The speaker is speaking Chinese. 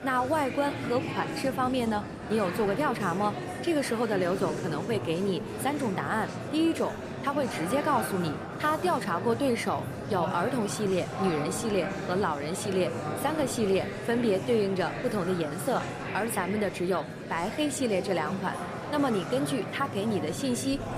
那外观和款式方面呢？你有做过调查吗？这个时候的刘总可能会给你三种答案。第一种，他会直接告诉你，他调查过对手有儿童系列、女人系列和老人系列三个系列，分别对应着不同的颜色，而咱们的只有白黑系列这两款。那么你根据他给你的信息